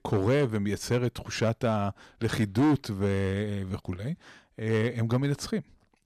קורה ומייצר את תחושת הלכידות ו... וכולי, הם גם מנצחים.